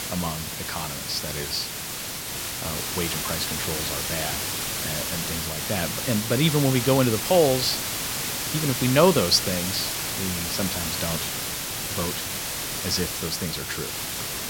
among economists. That is, uh, wage and price controls are bad, uh, and things like that. But, and but even when we go into the polls, even if we know those things, we sometimes don't vote as if those things are true.